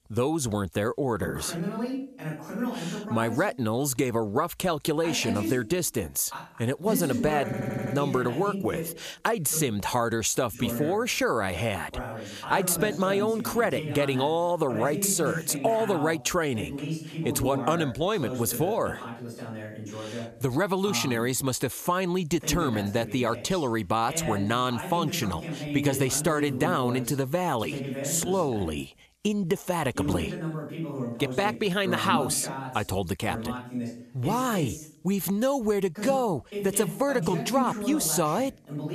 those weren't their orders. My retinals gave a rough calculation of their distance. And it wasn't a bad number to work with. I'd simmed harder stuff before, sure I had. I'd spent my own credit getting all the right certs, all the right training. It's what unemployment was for. The revolutionaries must have finally determined that the artillery bots were non functional because they started down into the valley, slowly, indefatigably. Get back behind the house, I told the captain. Why? We've nowhere to go. That's a vertical drop. You saw it.